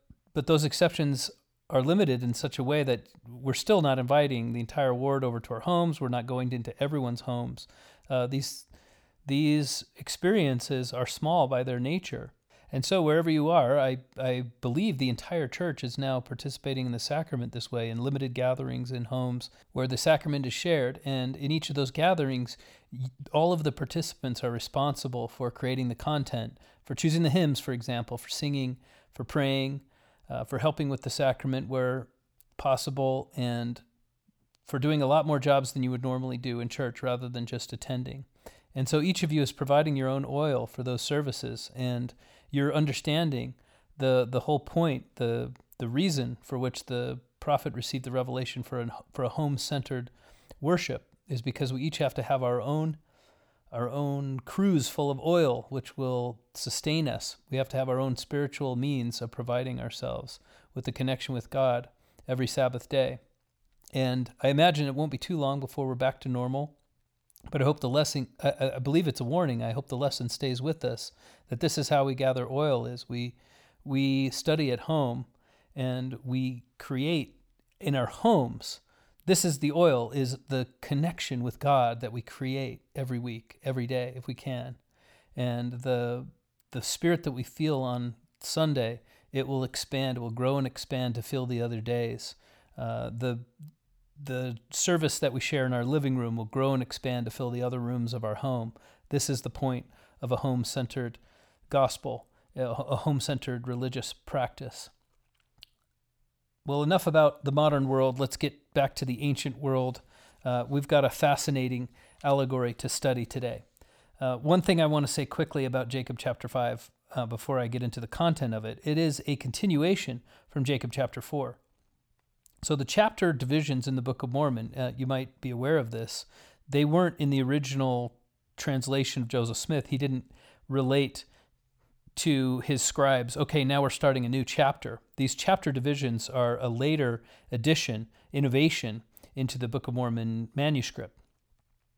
but those exceptions are limited in such a way that we're still not inviting the entire ward over to our homes. We're not going into everyone's homes. Uh, these, these experiences are small by their nature. And so wherever you are, I, I believe the entire church is now participating in the sacrament this way, in limited gatherings, in homes where the sacrament is shared. And in each of those gatherings, all of the participants are responsible for creating the content, for choosing the hymns, for example, for singing, for praying, uh, for helping with the sacrament where possible, and for doing a lot more jobs than you would normally do in church rather than just attending. And so each of you is providing your own oil for those services. And you're understanding the, the whole point the, the reason for which the prophet received the revelation for a, for a home-centered worship is because we each have to have our own our own cruise full of oil which will sustain us we have to have our own spiritual means of providing ourselves with the connection with god every sabbath day and i imagine it won't be too long before we're back to normal. But I hope the lesson. I, I believe it's a warning. I hope the lesson stays with us. That this is how we gather oil: is we, we study at home, and we create in our homes. This is the oil. Is the connection with God that we create every week, every day, if we can, and the the spirit that we feel on Sunday. It will expand. It will grow and expand to fill the other days. Uh, the the service that we share in our living room will grow and expand to fill the other rooms of our home. This is the point of a home centered gospel, a home centered religious practice. Well, enough about the modern world. Let's get back to the ancient world. Uh, we've got a fascinating allegory to study today. Uh, one thing I want to say quickly about Jacob chapter 5 uh, before I get into the content of it it is a continuation from Jacob chapter 4. So the chapter divisions in the Book of Mormon, uh, you might be aware of this, they weren't in the original translation of Joseph Smith. He didn't relate to his scribes. Okay, now we're starting a new chapter. These chapter divisions are a later addition, innovation into the Book of Mormon manuscript.